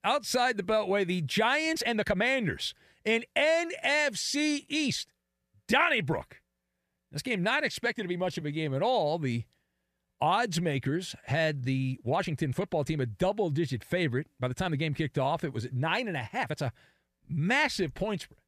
outside the beltway the giants and the commanders in nfc east donnybrook this game not expected to be much of a game at all the odds makers had the washington football team a double digit favorite by the time the game kicked off it was at nine and a half that's a massive points spread.